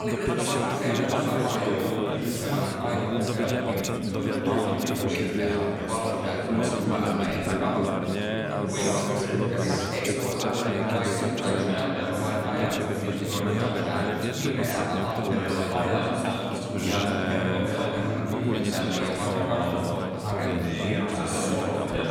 dopiero się o takich rzeczach, wiesz, od, od dowiedziałem, od, dowiaduję od czasu, kiedy my rozmawiamy tutaj regularnie albo, no dobra, może ciut wcześniej, kiedy zacząłem do ciebie chodzić na jogę. Ale wiesz, że ostatnio ktoś mi powiedział, że... W ogóle nie słyszał o powięzi. To tak a